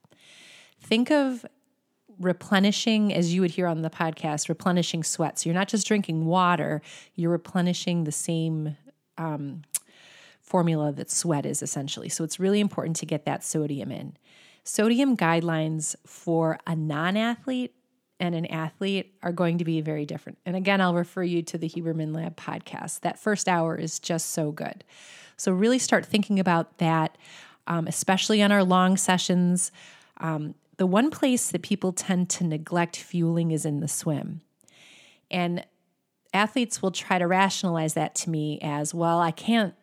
think of replenishing as you would hear on the podcast replenishing sweat so you're not just drinking water you're replenishing the same um Formula that sweat is essentially. So it's really important to get that sodium in. Sodium guidelines for a non athlete and an athlete are going to be very different. And again, I'll refer you to the Huberman Lab podcast. That first hour is just so good. So really start thinking about that, um, especially on our long sessions. Um, the one place that people tend to neglect fueling is in the swim. And athletes will try to rationalize that to me as well, I can't